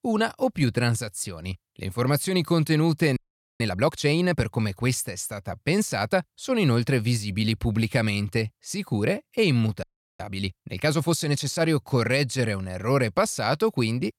una o più transazioni. Le informazioni contenute nella blockchain, per come questa è stata pensata, sono inoltre visibili pubblicamente, sicure e immutabili. Nel caso fosse necessario correggere un errore passato, quindi